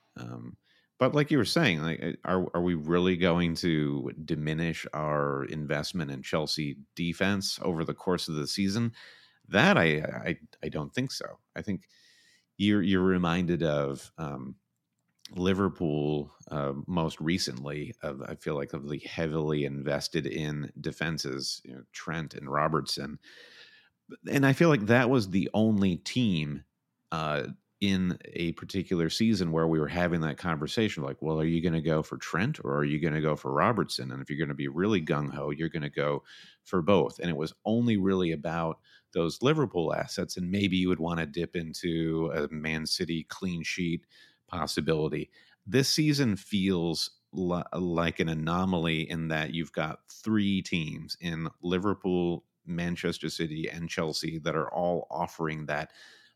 but like you were saying, like, are are we really going to diminish our investment in Chelsea defense over the course of the season? That I I, I don't think so. I think you're you're reminded of um, Liverpool uh, most recently of, I feel like of the heavily invested in defenses you know, Trent and Robertson, and I feel like that was the only team. Uh, in a particular season where we were having that conversation, like, well, are you going to go for Trent or are you going to go for Robertson? And if you're going to be really gung ho, you're going to go for both. And it was only really about those Liverpool assets. And maybe you would want to dip into a Man City clean sheet possibility. This season feels lo- like an anomaly in that you've got three teams in Liverpool, Manchester City, and Chelsea that are all offering that